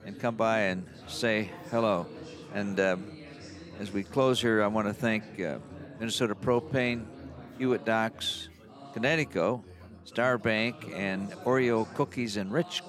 and come by and say hello and um, as we close here, i want to thank uh, minnesota propane, hewitt docs, connecticut starbank, and oreo cookies and rich